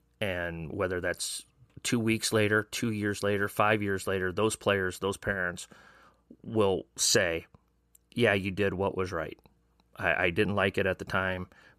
And whether that's two weeks later, two years later, five years later, those players, those parents. Will say, "Yeah, you did what was right. I, I didn't like it at the time,